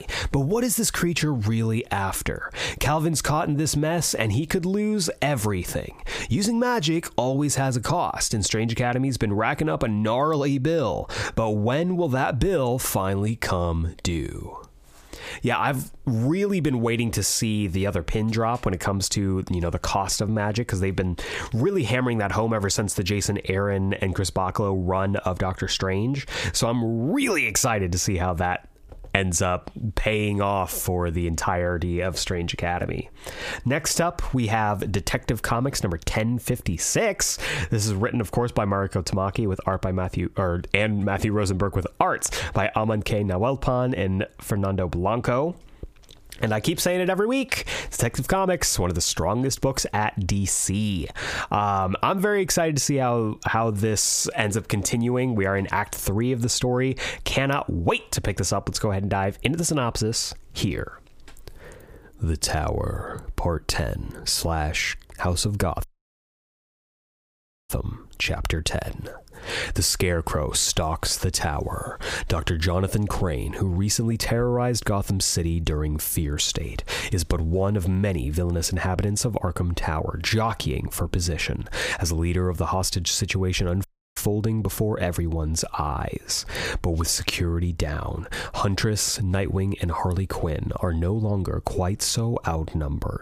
But what is this creature really after? Calvin's caught in this mess and he could lose everything. Using magic always has a cost, and Strange Academy's been racking up a gnarly bill. But when will that bill finally come due? Yeah, I've. Really been waiting to see the other pin drop when it comes to, you know, the cost of magic, because they've been really hammering that home ever since the Jason Aaron and Chris Baclo run of Doctor Strange. So I'm really excited to see how that ends up paying off for the entirety of Strange Academy. Next up we have Detective Comics number 1056. This is written, of course, by Mariko Tamaki with art by Matthew, or, and Matthew Rosenberg with Arts by Amon K. Nawelpan and Fernando Blanco. And I keep saying it every week Detective Comics, one of the strongest books at DC. Um, I'm very excited to see how, how this ends up continuing. We are in Act Three of the story. Cannot wait to pick this up. Let's go ahead and dive into the synopsis here The Tower, Part 10/Slash House of Gotham, Chapter 10. The Scarecrow stalks the Tower. Dr. Jonathan Crane, who recently terrorized Gotham City during Fear State, is but one of many villainous inhabitants of Arkham Tower jockeying for position as leader of the hostage situation unfolding before everyone's eyes. But with security down, Huntress, Nightwing, and Harley Quinn are no longer quite so